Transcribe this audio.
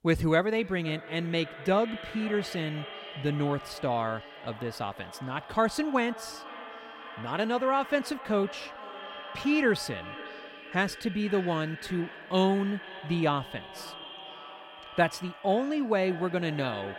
with whoever they bring in and make Doug Peterson the north star of this offense, not Carson Wentz. Not another offensive coach. Peterson has to be the one to own the offense. That's the only way we're going to know